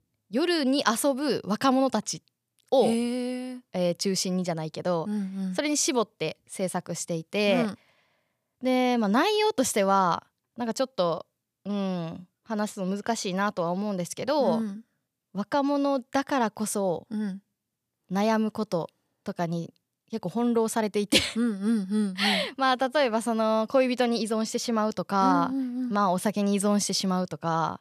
夜に遊ぶ若者たちを、えー、中心にじゃないけど、うんうん、それに絞って制作していて、うん、でまあ内容としてはなんかちょっと、うん、話すの難しいなとは思うんですけど、うん、若者だからこそ、うん、悩むこととかに結構翻弄されていてまあ例えばその恋人に依存してしまうとか、うんうんうん、まあお酒に依存してしまうとか